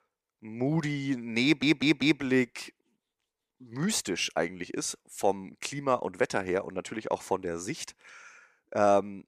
moody, neblig, mystisch eigentlich ist, vom Klima und Wetter her und natürlich auch von der Sicht, ähm,